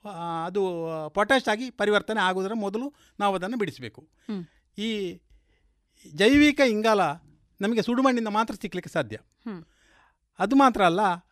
potash ಆಗಿ ಪರಿವರ್ತನೆ ಆಗೋದ್ರ ಮೊದಲು ನಾವು ಅದನ್ನು ಬಿಡಿಸಬೇಕು ಈ ಜೈವಿಕ ಇಂಗಾಲ ನಮಗೆ ಸುಡುಮಣ್ಣಿಂದ ಮಾತ್ರ ಸಿಕ್ಕಲಿಕ್ಕೆ ಸಾಧ್ಯ ಅದು ಮಾತ್ರ ಅಲ್ಲ